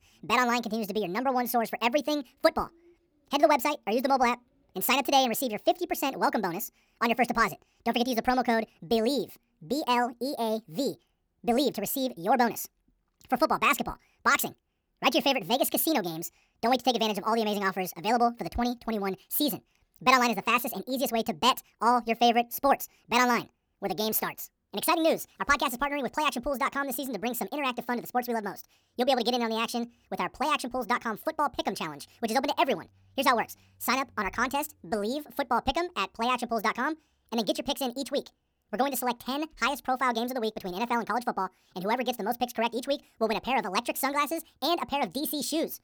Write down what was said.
betonline continues to be your number one source for everything football head to the website or use the mobile app and sign up today and receive your 50% welcome bonus on your first deposit don't forget to use the promo code believe B-L-E-A-V, believe to receive your bonus for football basketball boxing write to your favorite vegas casino games don't wait to take advantage of all the amazing offers available for the 2021 season. Bet Online is the fastest and easiest way to bet all your favorite sports. Bet Online, where the game starts. And exciting news our podcast is partnering with PlayActionPools.com this season to bring some interactive fun to the sports we love most. You'll be able to get in on the action with our PlayActionPools.com Football Pick'em Challenge, which is open to everyone. Here's how it works. Sign up on our contest, Believe Football Pick 'em, at playactionpools.com, and then get your picks in each week. We're going to select 10 highest profile games of the week between NFL and college football, and whoever gets the most picks correct each week will win a pair of electric sunglasses and a pair of DC shoes.